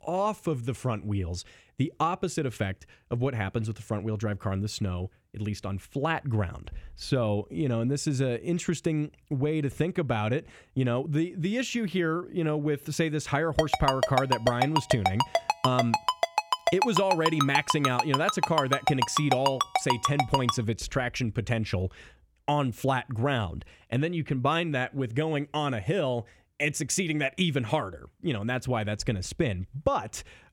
off of the front wheels, the opposite effect of what happens with the front wheel drive car in the snow at least on flat ground. So, you know, and this is a interesting way to think about it, you know, the the issue here, you know, with say this higher horsepower car that Brian was tuning, um, it was already maxing out, you know, that's a car that can exceed all say 10 points of its traction potential on flat ground. And then you combine that with going on a hill, it's exceeding that even harder. You know, and that's why that's going to spin. But,